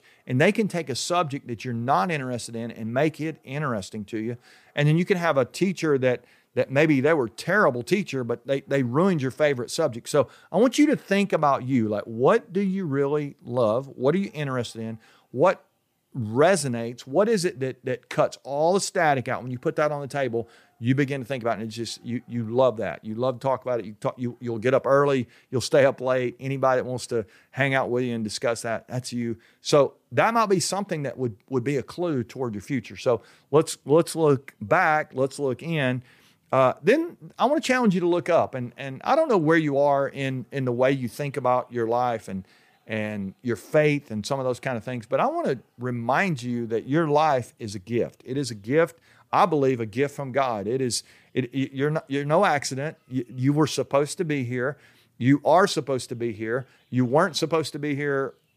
and they can take a subject that you're not interested in and make it interesting to you and then you can have a teacher that that maybe they were terrible teacher but they they ruined your favorite subject so i want you to think about you like what do you really love what are you interested in what resonates what is it that that cuts all the static out when you put that on the table you begin to think about it and it's just you you love that you love to talk about it you talk you will get up early you'll stay up late anybody that wants to hang out with you and discuss that that's you so that might be something that would would be a clue toward your future so let's let's look back let's look in uh, then i want to challenge you to look up and and i don't know where you are in in the way you think about your life and and your faith and some of those kind of things, but I want to remind you that your life is a gift. It is a gift. I believe a gift from God. It is it, you're not, you're no accident. You, you were supposed to be here. You are supposed to be here. You weren't supposed to be here.